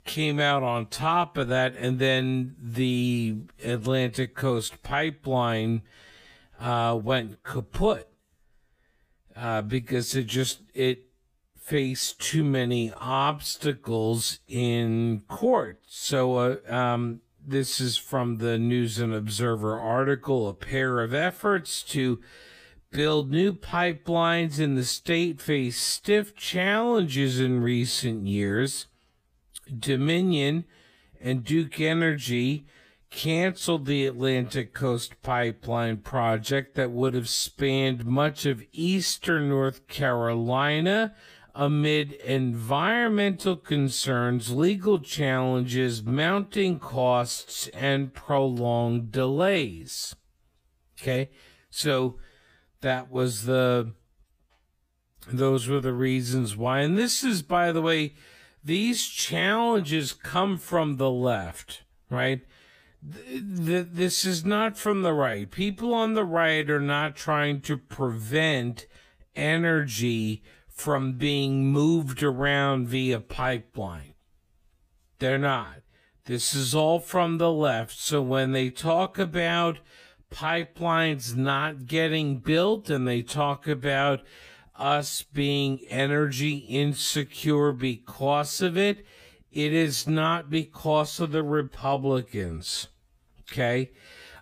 came out on top of that. And then the Atlantic Coast pipeline uh, went kaput. Uh, because it just it faced too many obstacles in court so uh, um, this is from the news and observer article a pair of efforts to build new pipelines in the state faced stiff challenges in recent years Dominion and Duke Energy canceled the Atlantic Coast pipeline project that would have spanned much of Eastern North Carolina amid environmental concerns, legal challenges mounting costs and prolonged delays okay so that was the. Those were the reasons why. And this is, by the way, these challenges come from the left, right? This is not from the right. People on the right are not trying to prevent energy from being moved around via pipeline. They're not. This is all from the left. So when they talk about pipelines not getting built and they talk about us being energy insecure because of it, it is not because of the Republicans okay